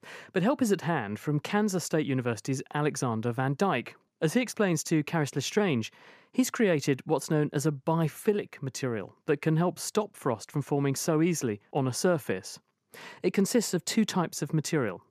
But help is at hand from Kansas State University's Alexander Van Dyke. As he explains to Karis Lestrange, he's created what's known as a biphilic material that can help stop frost from forming so easily on a surface. It consists of two types of material.